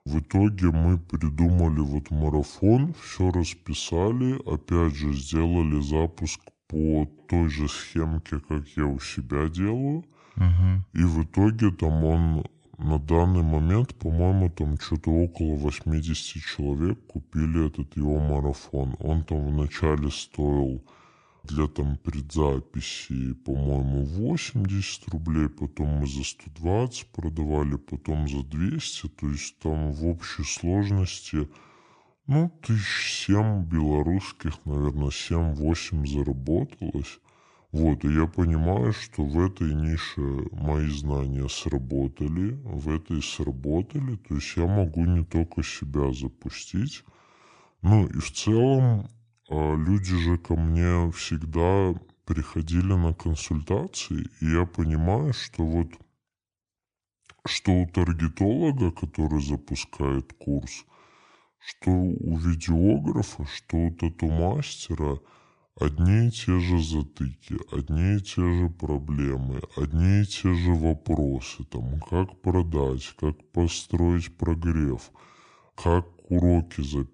В итоге мы придумали вот марафон, все расписали, опять же сделали запуск по той же схемке, как я у себя делаю. Mm-hmm. И в итоге там он на данный момент, по-моему, там что-то около 80 человек купили этот его марафон. Он там вначале стоил для там предзаписи, по-моему, 80 рублей, потом мы за 120 продавали, потом за 200, то есть там в общей сложности... Ну, тысяч семь белорусских, наверное, 7-8 заработалось. Вот, и я понимаю, что в этой нише мои знания сработали, в этой сработали, то есть я могу не только себя запустить. Ну, и в целом люди же ко мне всегда приходили на консультации, и я понимаю, что вот что у таргетолога, который запускает курс, что у видеографа, что у тату-мастера одни и те же затыки, одни и те же проблемы, одни и те же вопросы: там как продать, как построить прогрев как уроки